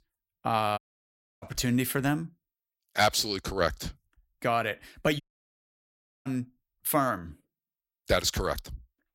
uh, opportunity for them. Absolutely correct. Got it. But you one firm. That is correct.